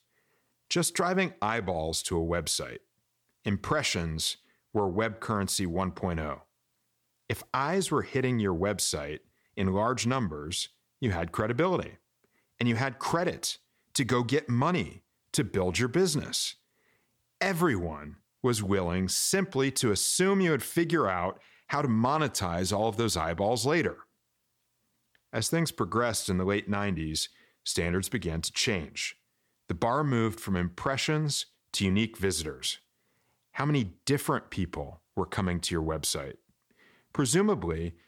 Just driving eyeballs to a website. Impressions were web currency 1.0. If eyes were hitting your website in large numbers, you had credibility and you had credit to go get money to build your business. Everyone was willing simply to assume you would figure out how to monetize all of those eyeballs later. As things progressed in the late 90s, standards began to change. The bar moved from impressions to unique visitors. How many different people were coming to your website? Presumably,